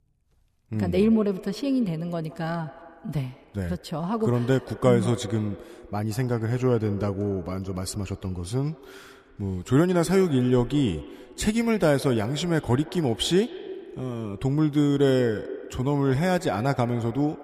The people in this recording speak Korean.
그니까, 러 음. 내일 모레부터 시행이 되는 거니까, 네, 네. 그렇죠. 하고. 그런데 국가에서 음. 지금 많이 생각을 해줘야 된다고 먼저 말씀하셨던 것은, 뭐, 조련이나 사육 인력이 책임을 다해서 양심에 거리낌 없이, 어, 동물들의 존엄을 해야지 않아가면서도